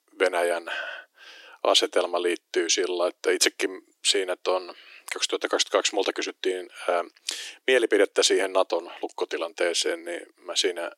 Venäjän asetelma liittyy sillä, että itsekin siinä tuon 2022 multa kysyttiin mielipidettä siihen Naton lukkotilanteeseen, niin mä siinä